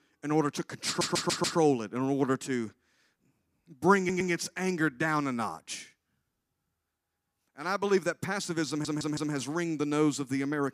in order to control it, in order to bring its anger down a notch. And I believe that pacifism has ringed the nose of the